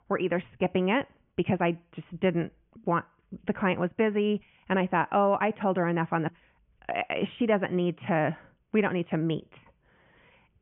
were either skipping it because I just didn't. Want the client was busy, and I thought, Oh, I told her enough. On the uh, she doesn't need to, we don't need to meet,